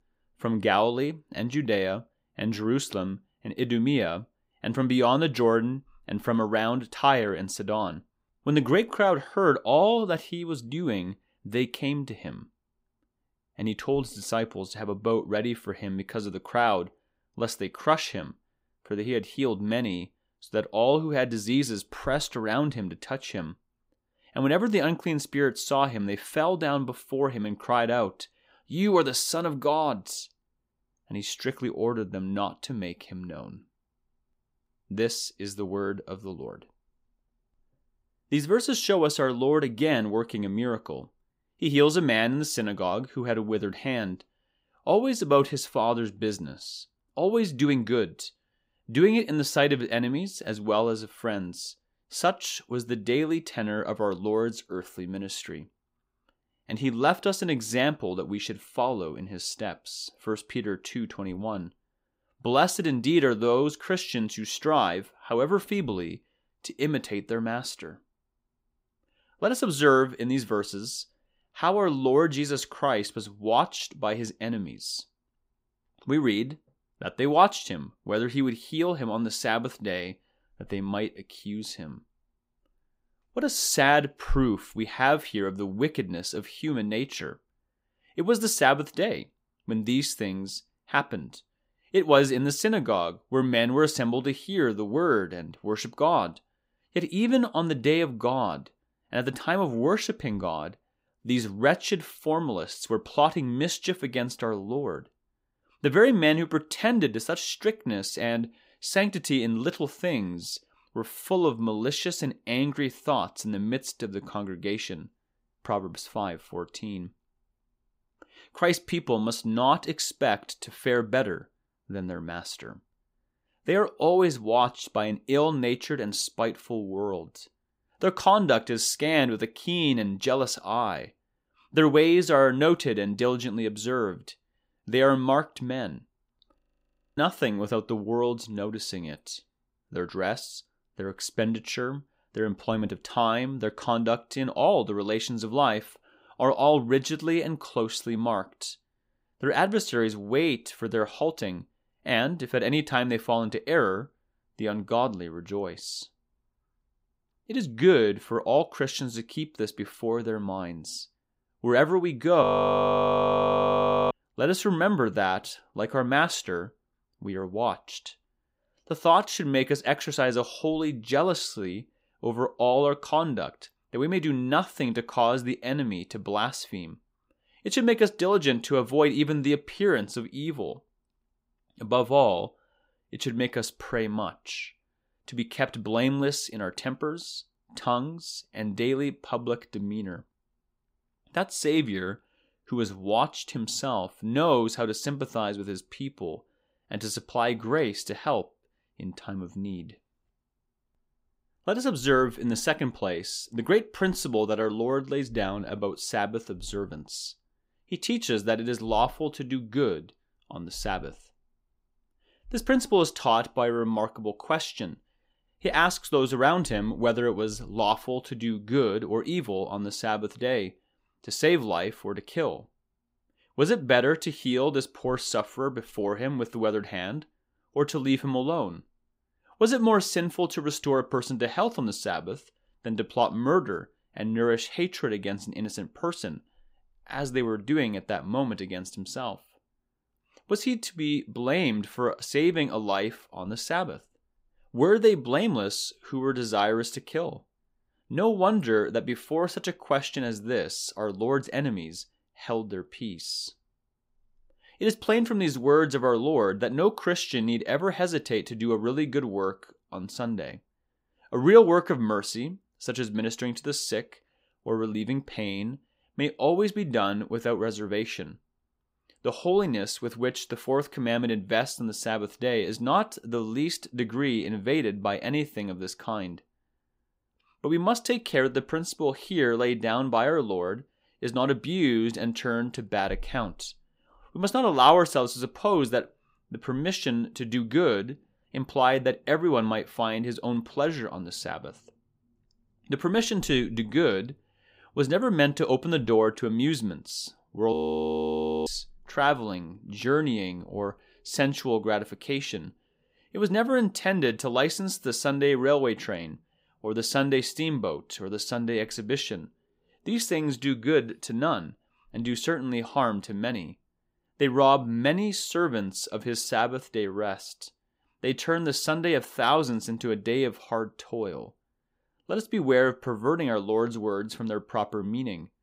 from Galilee and Judea, and Jerusalem and Idumea, and from beyond the Jordan, and from around Tyre and Sidon. When the great crowd heard all that he was doing, they came to him. And he told his disciples to have a boat ready for him because of the crowd, lest they crush him, for that he had healed many, so that all who had diseases pressed around him to touch him. And whenever the unclean spirits saw him, they fell down before him and cried out, "You are the Son of God!" And he strictly ordered them not to make him known. This is the word of the Lord. These verses show us our Lord again working a miracle he heals a man in the synagogue who had a withered hand. always about his father's business, always doing good, doing it in the sight of enemies as well as of friends, such was the daily tenor of our lord's earthly ministry. and he left us an example that we should follow in his steps (1 peter 2:21). blessed indeed are those christians who strive, however feebly, to imitate their master. let us observe in these verses. How our Lord Jesus Christ was watched by his enemies. We read that they watched him, whether he would heal him on the Sabbath day, that they might accuse him. What a sad proof we have here of the wickedness of human nature. It was the Sabbath day when these things happened. It was in the synagogue, where men were assembled to hear the word and worship God. Yet even on the day of God, and at the time of worshiping God, these wretched formalists were plotting mischief against our lord. the very men who pretended to such strictness and sanctity in little things, were full of malicious and angry thoughts in the midst of the congregation (proverbs 5:14). christ's people must not expect to fare better than their master. they are always watched by an ill natured and spiteful world. Their conduct is scanned with a keen and jealous eye. Their ways are noted and diligently observed. They are marked men. nothing without the world's noticing it. Their dress, their expenditure, their employment of time, their conduct in all the relations of life are all rigidly and closely marked. Their adversaries wait for their halting, and if at any time they fall into error, the ungodly rejoice. It is good for all Christians to keep this before their minds. Wherever we go let us remember that, like our Master, we are watched. The thought should make us exercise a holy jealousy over all our conduct, that we may do nothing to cause the enemy to blaspheme. It should make us diligent to avoid even the appearance of evil. Above all, it should make us pray much. To be kept blameless in our tempers, tongues, and daily public demeanor. That Savior who has watched Himself knows how to sympathize with His people and to supply grace to help in time of need. Let us observe in the second place the great principle that our Lord lays down about Sabbath observance. He teaches that it is lawful to do good on the Sabbath. This principle is taught by a remarkable question. He asks those around him whether it was lawful to do good or evil on the Sabbath day, to save life or to kill. Was it better to heal this poor sufferer before him with the weathered hand, or to leave him alone? Was it more sinful to restore a person to health on the Sabbath than to plot murder and nourish hatred against an innocent person, as they were doing at that moment against himself? Was he to be blamed for saving a life on the Sabbath? Were they blameless who were desirous to kill? No wonder that before such a question as this, our Lord's enemies held their peace. It is plain from these words of our Lord that no Christian need ever hesitate to do a really good work on Sunday. A real work of mercy, such as ministering to the sick or relieving pain, may always be done without reservation. The holiness with which the Fourth Commandment invests on in the Sabbath day is not the least degree invaded by anything of this kind, but we must take care that the principle here laid down by our Lord is not abused and turned to bad account. We must not allow ourselves to suppose that the permission to do good implied that everyone might find his own pleasure on the Sabbath. The permission to do good was never meant to open the door to amusements, worldly festivities. Travelling, journeying, or sensual gratification. It was never intended to license the Sunday railway train, or the Sunday steamboat, or the Sunday exhibition. These things do good to none, and do certainly harm to many. They rob many servants of his Sabbath day rest. They turn the Sunday of thousands into a day of hard toil. Let us beware of perverting our Lord's words from their proper meaning